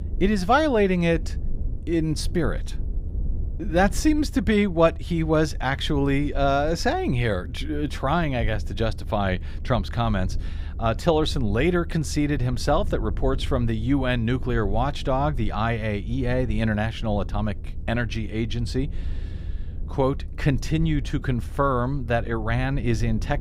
it is violating it in spirit. That seems to be what he was actually uh, saying here, J- trying, I guess, to justify Trump's comments. Uh, Tillerson later conceded himself that reports from the UN nuclear watchdog, the IAEA, the International Atomic Energy Agency, quote, continue to confirm that Iran is in